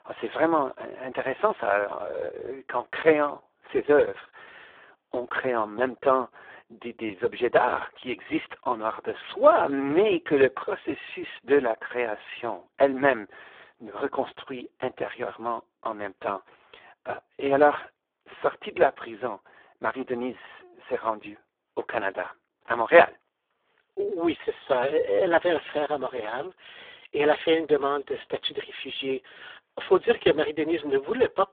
C'est vraiment intéressant ça, qu'en créant ses œuvres, on crée en même temps des, des objets d'art qui existent en art de soi, mais que le processus de la création elle-même nous reconstruit intérieurement en même temps. Et alors, sortie de la prison, Marie-Denise s'est rendue au Canada, à Montréal. Oui, c'est ça. Elle avait un frère à Montréal et elle a fait une demande de statut de réfugié. faut dire que Marie-Denise ne voulait pas